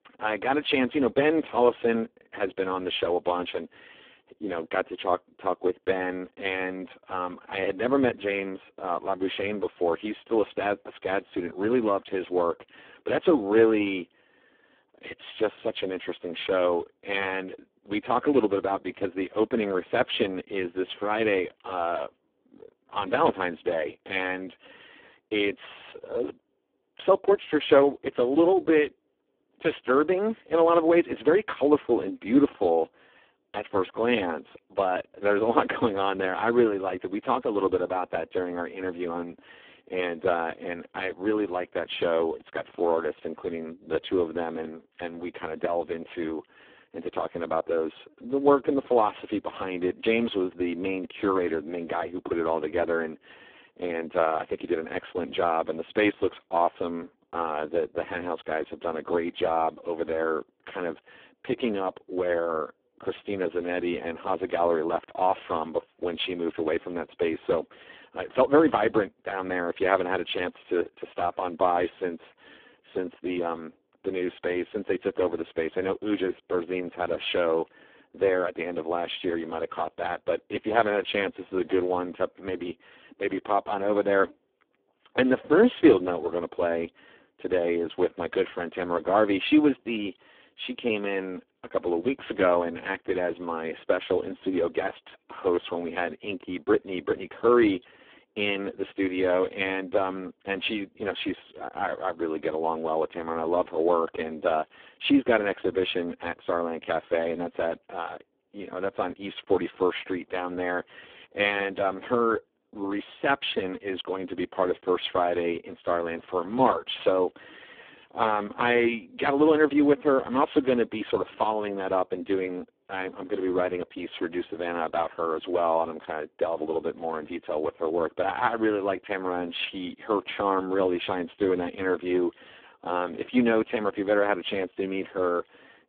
I got a chance, you know, Ben Tollofson has been on the show a bunch and you know got to talk talk with ben and um i had never met james uh, labouchaine before he's still a STAD, a scad student really loved his work but that's a really it's just such an interesting show and we talk a little bit about because the opening reception is this friday uh, on valentine's day and it's a self-portraiture show it's a little bit disturbing in a lot of ways it's very colorful and beautiful at first glance, but there's a lot going on there. I really liked it. We talked a little bit about that during our interview, on, and uh, and I really like that show. It's got four artists, including the two of them, and and we kind of delve into into talking about those the work and the philosophy behind it. James was the main curator, the main guy who put it all together, and and uh, I think he did an excellent job. And the space looks awesome. Uh, the the henhouse guys have done a great job over there, kind of picking up where Christina Zanetti and Haza Gallery left off from when she moved away from that space. So uh, it felt very vibrant down there if you haven't had a chance to to stop on by since since the um, the new space, since they took over the space. I know Uja's Berzine's had a show there at the end of last year. You might have caught that, but if you haven't had a chance, this is a good one to maybe maybe pop on over there. And the first field note we're going to play today is with my good friend Tamara Garvey. She was the she came in a couple of weeks ago, and acted as my special in studio guest host when we had Inky Brittany Brittany Curry in the studio, and um, and she you know she's I, I really get along well with Tamar and I love her work, and uh, she's got an exhibition at Starland Cafe, and that's at uh, you know that's on East Forty First Street down there, and um, her reception is going to be part of First Friday in Starland for March, so. Um, i got a little interview with her i'm also going to be sort of following that up and doing I, i'm going to be writing a piece for do savannah about her as well and i'm kind of delve a little bit more in detail with her work but i, I really like tamara and she her charm really shines through in that interview um, if you know tamara if you've ever had a chance to meet her